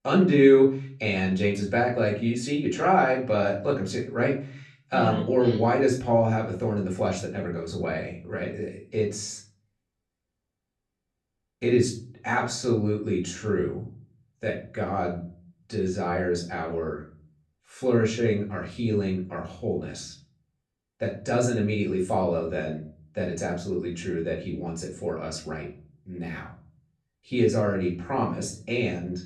undo and James is back, like, you see, you tried, but look, I'm seeing right. Um, yeah. or why does Paul have a thorn in the flesh that never goes away? Right? It's it is absolutely true. That God desires our flourishing, our healing, our wholeness. That doesn't immediately follow then that it's absolutely true that He wants it for us right now. He has already promised and